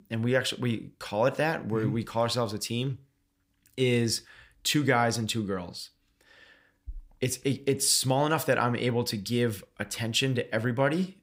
and we actually we call it that mm-hmm. where we call ourselves a team is two guys and two girls it's it, it's small enough that i'm able to give attention to everybody